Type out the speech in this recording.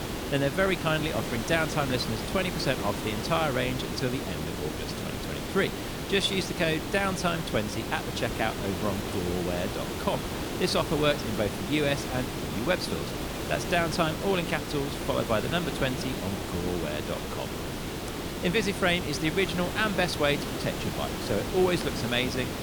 then they're very kindly offering Downtime listeners 20% off the entire range until the end of August 2023. Just use the code Downtime20 at the checkout over on Goreware.com. This offer works in both the US and EU web stores. That's Downtime all in capitals, followed by the number 20 on Goreware.com. InvisiFrame is the original and best way to protect your bike, so it always looks amazing,